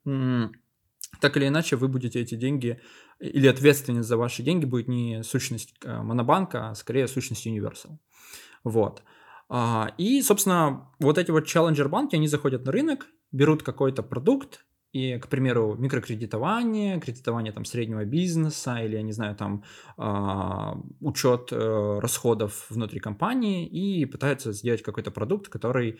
Так или иначе, вы будете эти деньги, или ответственность за ваши деньги будет не сущность монобанка, а скорее сущность Universal, вот. И, собственно, вот эти вот челленджер-банки, они заходят на рынок, берут какой-то продукт, и, к примеру, микрокредитование, кредитование там среднего бизнеса, или, я не знаю, там учет расходов внутри компании, и пытаются сделать какой-то продукт, который